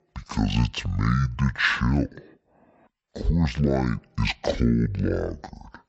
because it's made to chill. Coors Light is cold lagered,